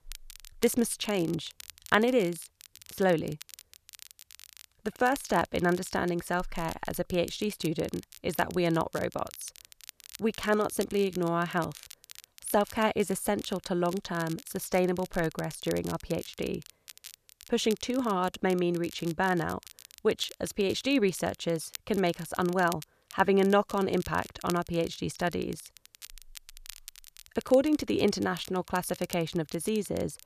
this must change and it is slowly the first step in understanding self care as a PhD student is that we are not robots. We cannot simply ignore our health. Self care is essential to long term, sustainable progress during our PhD. Pushing too hard may mean reaching burnout, which, as PhD researchers, can make us unwell, having a knock on impact on our PhD studies. According to the International Classification of Diseases,